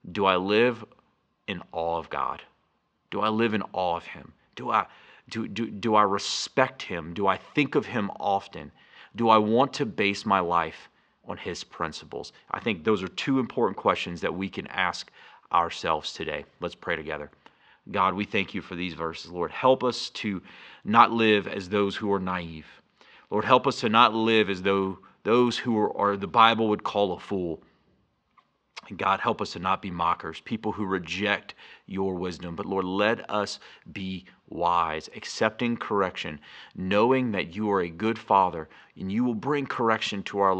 do i live in awe of god do i live in awe of him do i do, do, do i respect him do i think of him often do i want to base my life on his principles i think those are two important questions that we can ask ourselves today let's pray together god we thank you for these verses lord help us to not live as those who are naive Lord, help us to not live as though those who are or the Bible would call a fool. And God, help us to not be mockers, people who reject your wisdom. But Lord, let us be wise, accepting correction, knowing that you are a good father, and you will bring correction to our